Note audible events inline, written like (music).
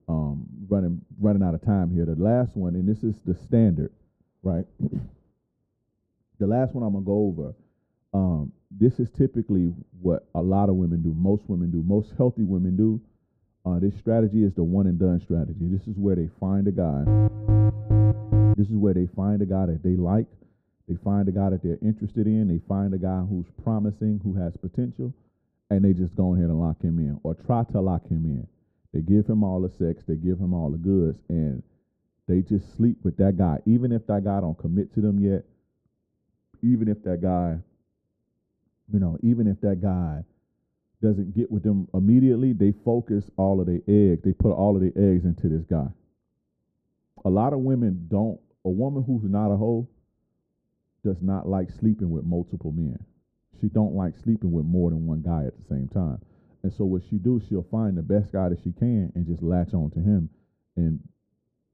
um, running running out of time here. The last one, and this is the standard, right? (clears throat) the last one I'm gonna go over. Um, this is typically what a lot of women do. Most women do. Most healthy women do. Uh, this strategy is the one and done strategy. This is where they find a guy. This is where they find a guy that they like. They find a guy that they're interested in. They find a guy who's promising, who has potential, and they just go ahead and lock him in or try to lock him in. They give him all the sex. They give him all the goods. And they just sleep with that guy. Even if that guy don't commit to them yet. Even if that guy, you know, even if that guy doesn't get with them immediately, they focus all of their eggs. They put all of their eggs into this guy. A lot of women don't. A woman who's not a hoe does not like sleeping with multiple men. She don't like sleeping with more than one guy at the same time. And so, what she do? She'll find the best guy that she can and just latch on to him and